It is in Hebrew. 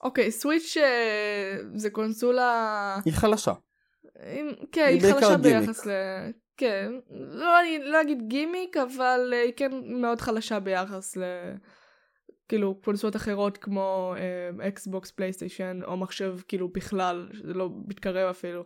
אוקיי, סוויץ' זה קונסולה... היא חלשה. כן, היא חלשה ביחס ל... כן, לא אני לא אגיד גימיק, אבל היא כן מאוד חלשה ביחס ל... כאילו, קונסולות אחרות כמו אקסבוקס, פלייסטיישן, או מחשב כאילו בכלל, שזה לא מתקרב אפילו.